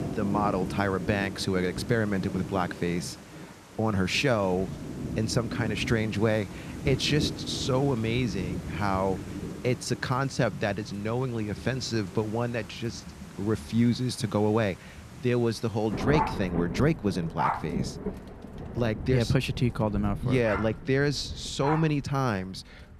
the model tyra banks who had experimented with blackface on her show in some kind of strange way it's just so amazing how it's a concept that is knowingly offensive but one that just refuses to go away there was the whole drake thing where drake was in blackface like yeah Pusha T called him out for yeah, it yeah like there is so many times